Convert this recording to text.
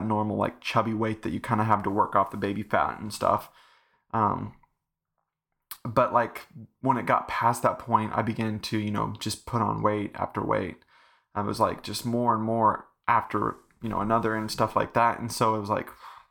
normal like chubby weight that you kind of have to work off the baby fat and stuff. Um, but like when it got past that point, I began to, you know, just put on weight after weight. I was like just more and more after, you know, another and stuff like that. And so it was like